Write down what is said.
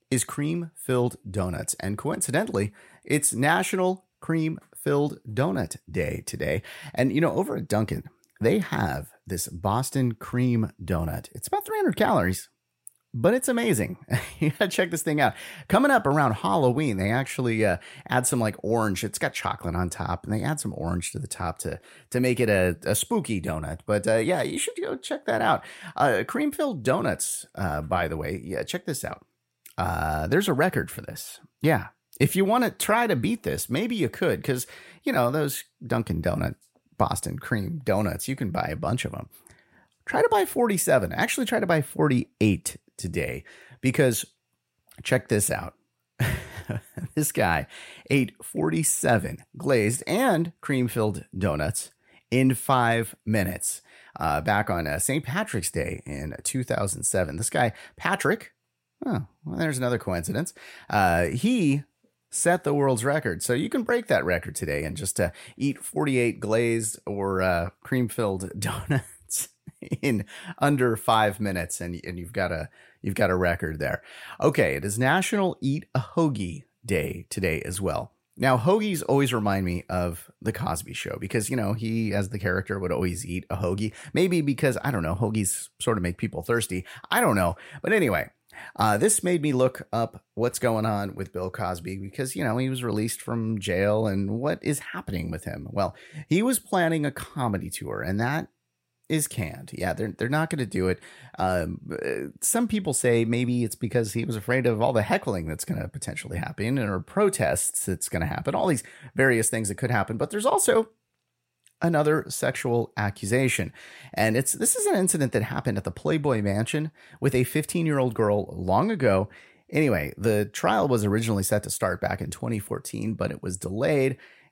is cream filled donuts. And coincidentally, it's National Cream Filled Donut Day today. And you know, over at Dunkin', they have this Boston cream donut, it's about 300 calories. But it's amazing. You gotta check this thing out. Coming up around Halloween, they actually uh, add some like orange. It's got chocolate on top, and they add some orange to the top to to make it a, a spooky donut. But uh, yeah, you should go check that out. Uh, cream filled donuts, uh, by the way. Yeah, check this out. Uh, there's a record for this. Yeah, if you want to try to beat this, maybe you could, because you know those Dunkin' Donut Boston cream donuts. You can buy a bunch of them. Try to buy 47. Actually, try to buy 48 today because check this out. this guy ate 47 glazed and cream filled donuts in five minutes uh, back on uh, St. Patrick's Day in 2007. This guy, Patrick, oh, huh, well, there's another coincidence, uh, he set the world's record. So you can break that record today and just uh, eat 48 glazed or uh, cream filled donuts. in under five minutes and and you've got a you've got a record there. Okay, it is National Eat a Hoagie Day today as well. Now hoagies always remind me of the Cosby show because you know he as the character would always eat a hoagie. Maybe because I don't know hoagies sort of make people thirsty. I don't know. But anyway, uh this made me look up what's going on with Bill Cosby because you know he was released from jail and what is happening with him? Well he was planning a comedy tour and that is canned yeah they're, they're not going to do it um, some people say maybe it's because he was afraid of all the heckling that's going to potentially happen or protests that's going to happen all these various things that could happen but there's also another sexual accusation and it's this is an incident that happened at the playboy mansion with a 15 year old girl long ago anyway the trial was originally set to start back in 2014 but it was delayed